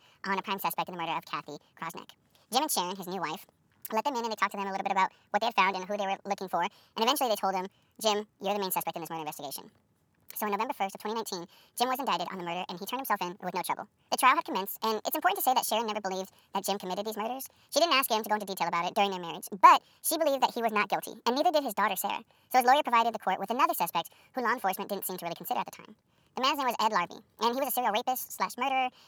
on a prime suspect in the murder of Kathy Krosnek. Jim and Sharon, his new wife, let them in and they talked to them a little bit about what they had found and who they were looking for. And eventually they told him, Jim, you're the main suspect in this murder investigation. So on November 1st of 2019, Jim was indicted on the murder, and he turned himself in with no trouble. The trial had commenced, and it's important to say that Sharon never believed that Jim committed these murders. She didn't ask him to go into detail about it during their marriage, but she believed that he was not guilty, and neither did his daughter Sarah. So his lawyer provided the court with another suspect who law enforcement didn't seem to really consider at the time. The man's name was Ed Larby, and he was a serial rapist slash murderer